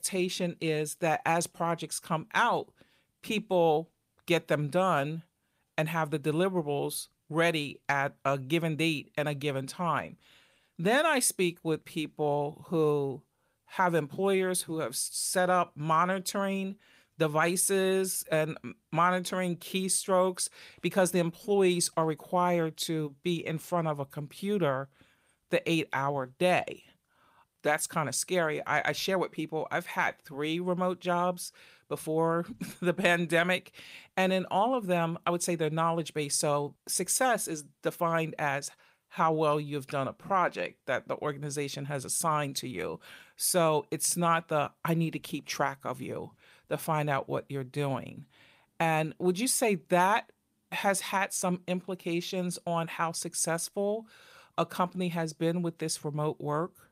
is that as projects come out, people get them done and have the deliverables ready at a given date and a given time. Then I speak with people who have employers who have set up monitoring. Devices and monitoring keystrokes because the employees are required to be in front of a computer the eight hour day. That's kind of scary. I-, I share with people, I've had three remote jobs before the pandemic. And in all of them, I would say they're knowledge based. So success is defined as how well you've done a project that the organization has assigned to you so it's not the i need to keep track of you to find out what you're doing and would you say that has had some implications on how successful a company has been with this remote work